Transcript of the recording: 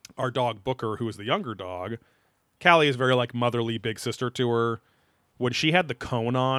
our dog Booker, who is the younger dog, Callie is very like motherly big sister to her. When she had the cone